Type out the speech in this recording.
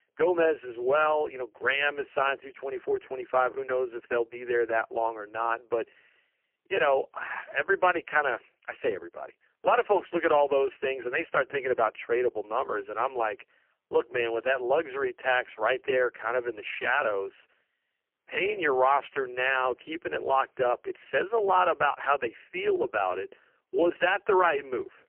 Gomez, as well. You know, Graham is signed through 24 25. Who knows if they'll be there that long or not? But, you know, everybody kind of, I say everybody, a lot of folks look at all those things and they start thinking about tradable numbers. And I'm like, look, man, with that luxury tax right there, kind of in the shadows, paying your roster now, keeping it locked up, it says a lot about how they feel about it. Was that the right move?